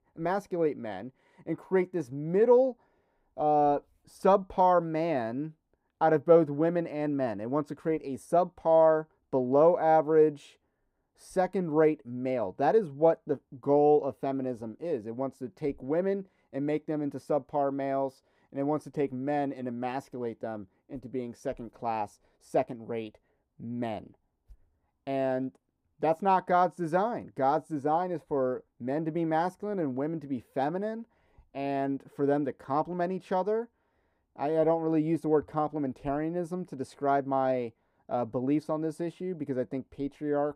emasculate men, and create this middle uh, subpar man out of both women and men. It wants to create a subpar, below average. Second rate male. That is what the goal of feminism is. It wants to take women and make them into subpar males, and it wants to take men and emasculate them into being second class, second rate men. And that's not God's design. God's design is for men to be masculine and women to be feminine and for them to complement each other. I, I don't really use the word complementarianism to describe my. Uh, beliefs on this issue because I think